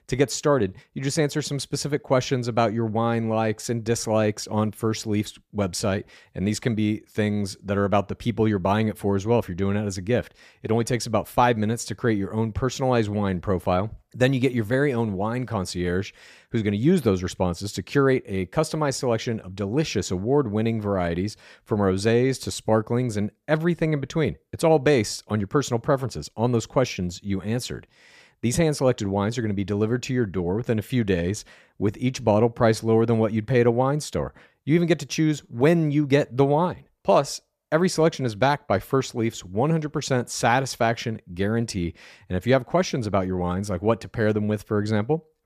To get started, you just answer some specific questions about your wine likes and dislikes on First Leaf's website. And these can be things that are about the people you're buying it for as well, if you're doing it as a gift. It only takes about five minutes to create your own personalized wine profile. Then you get your very own wine concierge who's going to use those responses to curate a customized selection of delicious award winning varieties from roses to sparklings and everything in between. It's all based on your personal preferences, on those questions you answered. These hand selected wines are going to be delivered to your door within a few days with each bottle priced lower than what you'd pay at a wine store. You even get to choose when you get the wine. Plus, Every selection is backed by First Leaf's 100% satisfaction guarantee, and if you have questions about your wines, like what to pair them with, for example,